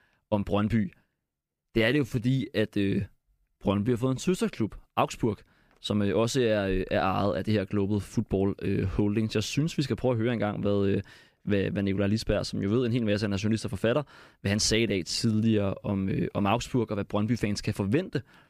om Brøndby. Det er det jo fordi at øh, Brøndby har fået en søsterklub Augsburg, som øh, også er, øh, er ejet af det her Global Football øh, Holdings. Jeg synes vi skal prøve at høre engang hvad, øh, hvad hvad Nikola Lisbær, som jo ved en hel masse af og forfatter, hvad han sagde i dag tidligere om øh, om Augsburg og hvad Brøndby fans kan forvente